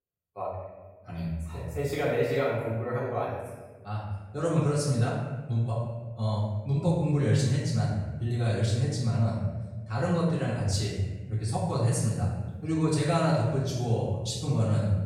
아니요 (3시간) 세, 세 (4시간) 네 공부를 한거 아니었어요 아 여러분 그렇습니다 문법 어 문법 공부를 열심히 했지만 빌리가 열심히 했지만은 다른 것들이랑 같이 이렇게 섞어서 했습니다 그리고 제가 하나 덧붙이고 싶은 거는